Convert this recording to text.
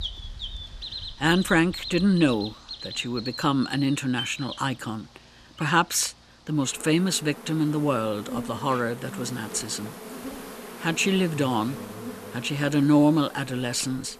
Anne Frank didn't know that she would become an international icon. Perhaps. The most famous victim in the world of the horror that was Nazism. Had she lived on, had she had a normal adolescence,